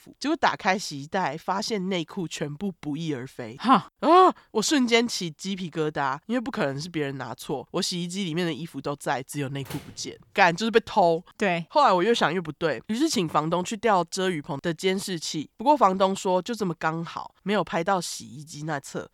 ，结果打开洗衣袋，发现内裤全部不翼而飞。哈啊！我瞬间起鸡皮疙瘩，因为不可能是别人拿错，我洗衣机里面的衣服都在，只有内裤不见，感就是被偷。对。后来我越想越不对，于是请房东去调遮雨棚的监视器。不过房东说就这么刚好没有拍。拍到洗衣机那侧